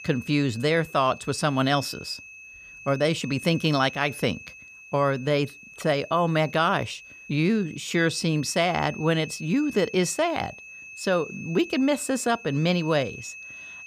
confuse their thoughts with someone else's, or they should be thinking like I think, or they say, oh my gosh, you sure seem sad when it's you that is sad. So, we can mess this up in many ways.